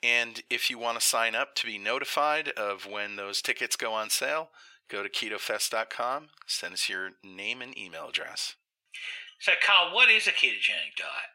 And if you want to sign up to be notified of when those tickets go on sale, go to ketofest.com, send us your name and email address. So Kyle, what is a ketogenic diet?